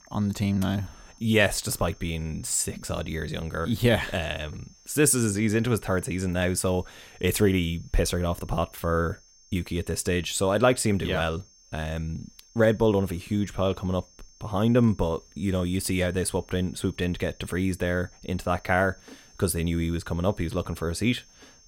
on the team now yes despite being six odd years younger yeah um, so this is his, he's into his third season now so it's really pissing right off the pot for yuki at this stage so i'd like to see him do yeah. well um, red bull don't have a huge pile coming up behind him but you know you see how they swapped in swooped in to get to freeze there into that car because they knew he was coming up he was looking for a seat